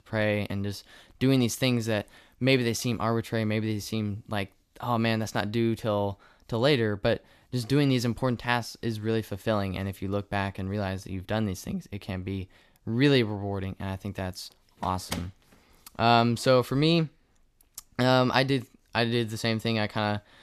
pray, and just doing these things that maybe they seem arbitrary, maybe they seem like, oh man, that's not due till till later, but just doing these important tasks is really fulfilling. And if you look back and realize that you've done these things, it can be really rewarding, and I think that's awesome. Um, so for me, um, I did I did the same thing. I kind of